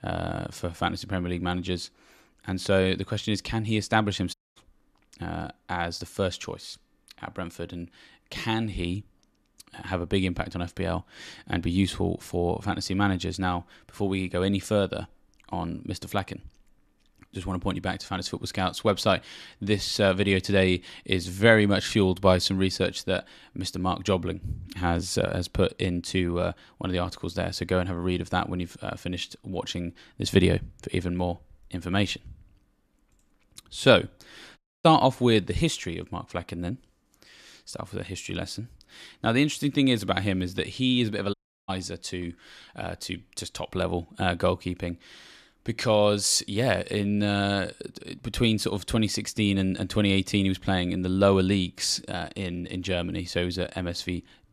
for Fantasy Premier League managers. And so the question is can he establish himself? As the first choice at Brentford, and can he have a big impact on FPL and be useful for fantasy managers? Now, before we go any further on Mr. Flacken, just want to point you back to Fantasy Football Scouts website. This uh, video today is very much fueled by some research that Mr. Mark Jobling has uh, has put into uh, one of the articles there. So go and have a read of that when you've uh, finished watching this video for even more information. So. start off with the history of Mark Flecken. Then start off with a history lesson. Now, the interesting thing is about him is that he is a bit of a riser to uh, to just top level uh, goalkeeping, because yeah, in uh, between sort of 2016 and, and 2018, he was playing in the lower leagues uh, in in Germany. So he was at MSV